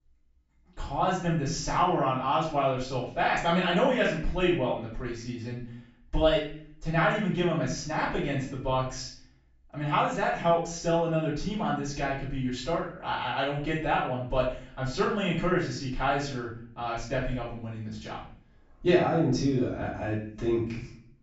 Caused them to sour on Osweiler so fast. I mean, I know he hasn't played well in the preseason, but to not even give him a snap against the Bucks. I mean, how does that help sell another team on this guy could be your starter? I, I don't get that one, but I'm certainly encouraged to see Kaiser uh, stepping up and winning this job. Yeah, I am too. I, I think